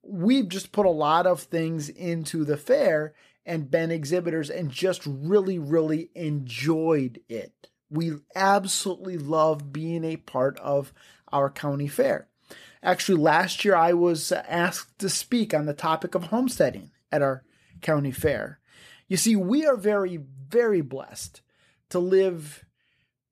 We've just put a lot of things into the fair and been exhibitors and just really, really enjoyed it. We absolutely love being a part of our county fair. Actually, last year I was asked to speak on the topic of homesteading at our county fair. You see, we are very, very blessed to live